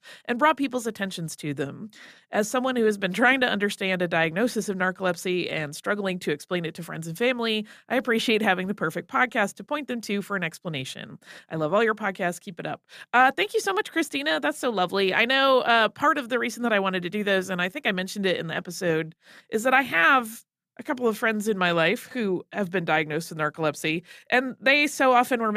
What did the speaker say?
and brought people's attentions to them. As someone who has been trying to understand a diagnosis of narcolepsy and struggle Link to explain it to friends and family, I appreciate having the perfect podcast to point them to for an explanation. I love all your podcasts. Keep it up. Uh, thank you so much, Christina. That's so lovely. I know uh, part of the reason that I wanted to do those, and I think I mentioned it in the episode, is that I have a couple of friends in my life who have been diagnosed with narcolepsy, and they so often were